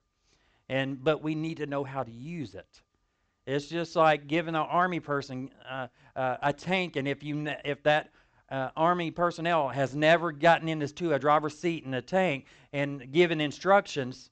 and but we need to know how to use it. It's just like giving an army person uh, uh, a tank and if you if that uh, army personnel has never gotten into to a driver's seat in a tank and given instructions,